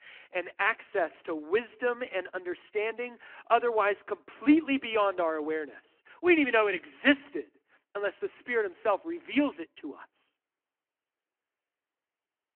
and access to wisdom and understanding, otherwise completely beyond our awareness. We didn't even know it existed unless the Spirit Himself reveals it to us.